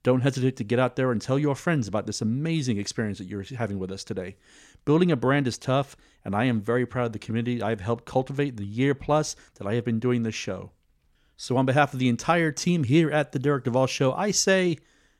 Don't hesitate to get out there and tell your friends about this amazing experience that you're having with us today. Building a brand is tough, and I am very proud of the community. I have helped cultivate the year plus that I have been doing this show. So, on behalf of the entire team here at the Derek Deval Show, I say,